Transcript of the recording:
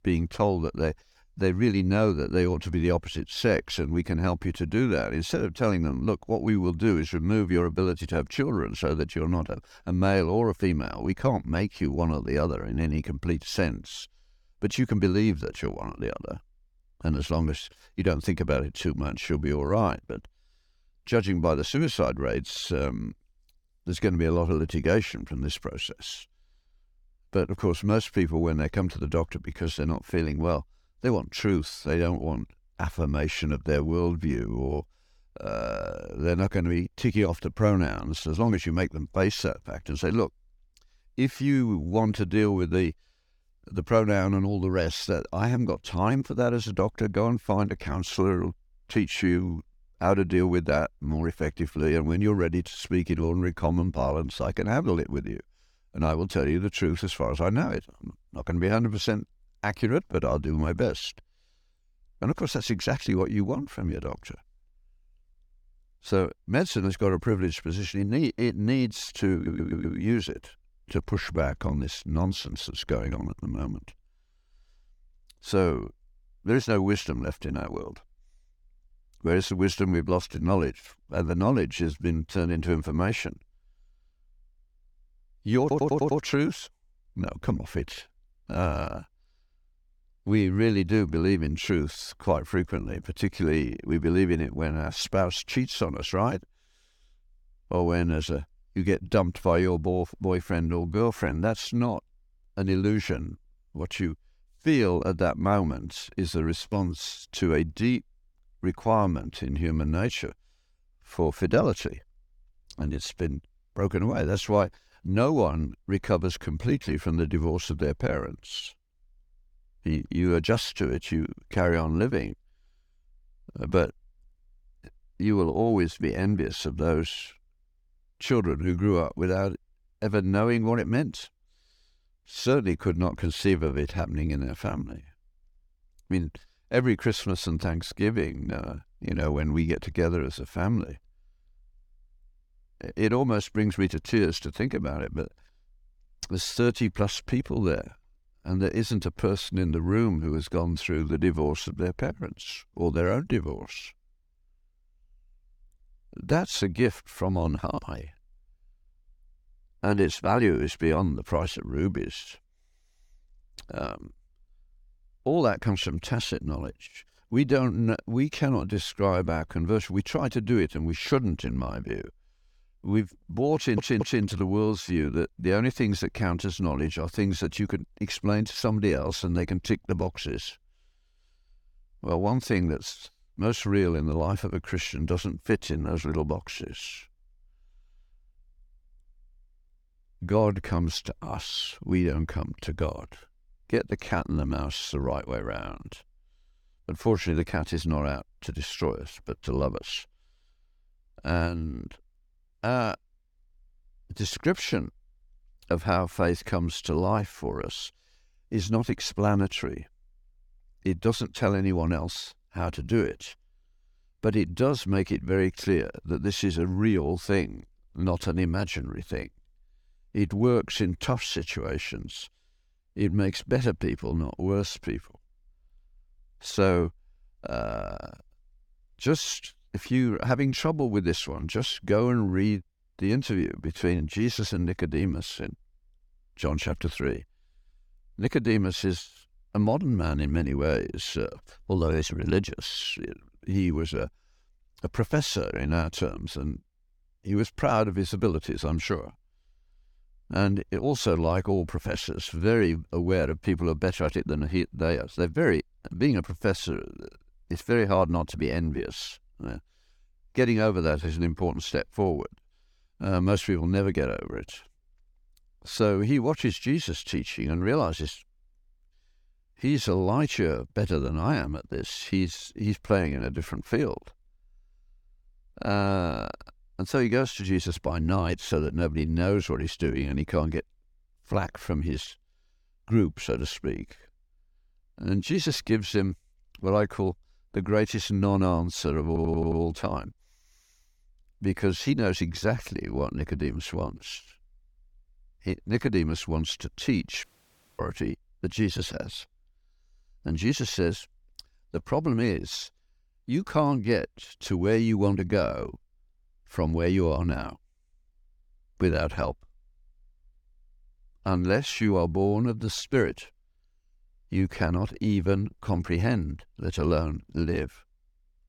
being told that they, they really know that they ought to be the opposite sex, and we can help you to do that. Instead of telling them, look, what we will do is remove your ability to have children so that you're not a, a male or a female. We can't make you one or the other in any complete sense, but you can believe that you're one or the other. And as long as you don't think about it too much, you'll be all right. But judging by the suicide rates, um, there's going to be a lot of litigation from this process. But of course, most people, when they come to the doctor because they're not feeling well, they want truth. They don't want affirmation of their worldview, or uh, they're not going to be ticky off to pronouns as long as you make them face that fact and say, Look, if you want to deal with the the pronoun and all the rest, that uh, I haven't got time for that as a doctor. Go and find a counsellor who will teach you how to deal with that more effectively. And when you're ready to speak in ordinary, common parlance, I can handle it with you. And I will tell you the truth as far as I know it. I'm not going to be 100% accurate but i'll do my best and of course that's exactly what you want from your doctor so medicine has got a privileged position it needs to use it to push back on this nonsense that's going on at the moment so there is no wisdom left in our world where is the wisdom we've lost in knowledge and the knowledge has been turned into information your truth no come off it Uh... We really do believe in truth quite frequently, particularly we believe in it when our spouse cheats on us, right? Or when a, you get dumped by your bo- boyfriend or girlfriend. That's not an illusion. What you feel at that moment is a response to a deep requirement in human nature for fidelity, and it's been broken away. That's why no one recovers completely from the divorce of their parents you adjust to it, you carry on living, but you will always be envious of those children who grew up without ever knowing what it meant, certainly could not conceive of it happening in their family. i mean, every christmas and thanksgiving, uh, you know, when we get together as a family, it almost brings me to tears to think about it, but there's 30 plus people there. And there isn't a person in the room who has gone through the divorce of their parents or their own divorce. That's a gift from on high, and its value is beyond the price of rubies. Um, all that comes from tacit knowledge. We, don't know, we cannot describe our conversion. We try to do it, and we shouldn't, in my view. We've bought into the world's view that the only things that count as knowledge are things that you can explain to somebody else and they can tick the boxes. Well, one thing that's most real in the life of a Christian doesn't fit in those little boxes. God comes to us. We don't come to God. Get the cat and the mouse the right way round. Unfortunately, the cat is not out to destroy us, but to love us. And... Uh, Description of how faith comes to life for us is not explanatory, it doesn't tell anyone else how to do it, but it does make it very clear that this is a real thing, not an imaginary thing. It works in tough situations, it makes better people, not worse people. So, uh, just if you're having trouble with this one, just go and read. The interview between Jesus and Nicodemus in John chapter three. Nicodemus is a modern man in many ways, uh, although he's religious. He was a, a professor in our terms, and he was proud of his abilities, I'm sure. And also, like all professors, very aware of people who are better at it than he they are. So they're very being a professor. It's very hard not to be envious. Uh, getting over that is an important step forward. Uh, most people never get over it. So he watches Jesus teaching and realizes he's a lighter better than I am at this. He's, he's playing in a different field. Uh, and so he goes to Jesus by night so that nobody knows what he's doing and he can't get flack from his group, so to speak. And Jesus gives him what I call the greatest non-answer of all time. Because he knows exactly what Nicodemus wants. He, Nicodemus wants to teach authority that Jesus has. And Jesus says, the problem is, you can't get to where you want to go from where you are now without help. Unless you are born of the Spirit, you cannot even comprehend, let alone live,